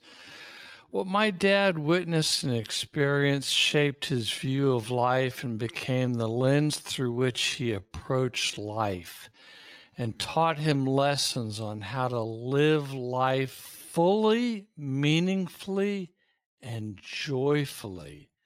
what my dad witnessed and experienced shaped his view of life and became the lens through which he approached life and taught him lessons on how to live life fully meaningfully and joyfully